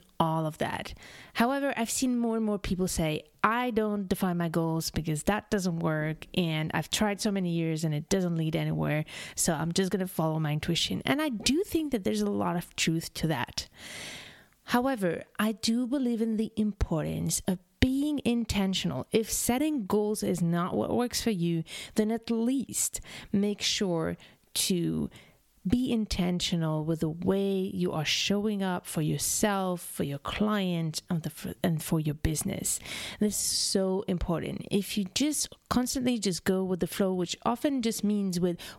all of that. However, I've seen more and more people say, I don't define my goals because that doesn't work. And I've tried so many years and it doesn't lead anywhere. So I'm just going to follow my intuition. And I do think that there's a lot of truth to that. However, I do believe in the importance of being intentional. If setting goals is not what works for you, then at least make sure to. Be intentional with the way you are showing up for yourself, for your client, and for your business. This is so important. If you just constantly just go with the flow, which often just means with